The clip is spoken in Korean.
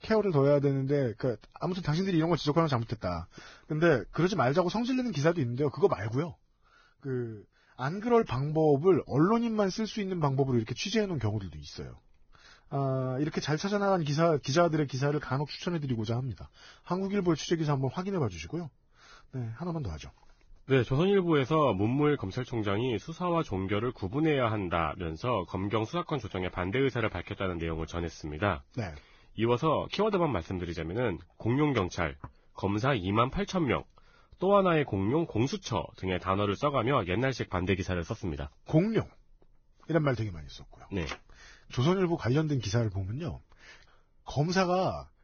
케어를 더 해야 되는데 그러니까 아무튼 당신들이 이런 걸 지적하는 잘못됐다. 근데 그러지 말자고 성질 내는 기사도 있는데요. 그거 말고요. 그안 그럴 방법을 언론인만 쓸수 있는 방법으로 이렇게 취재해 놓은 경우들도 있어요. 아, 이렇게 잘 찾아나간 기사, 기자들의 기사를 간혹 추천해 드리고자 합니다. 한국일보의 취재기사 한번 확인해 봐 주시고요. 네, 하나만 더 하죠. 네, 조선일보에서 문무일 검찰총장이 수사와 종결을 구분해야 한다면서 검경 수사권 조정에 반대 의사를 밝혔다는 내용을 전했습니다. 네. 이어서 키워드만 말씀드리자면 공룡경찰, 검사 2만 8천 명, 또 하나의 공룡, 공수처 등의 단어를 써가며 옛날식 반대 기사를 썼습니다. 공룡. 이런말 되게 많이 썼고요. 네. 조선일보 관련된 기사를 보면요. 검사가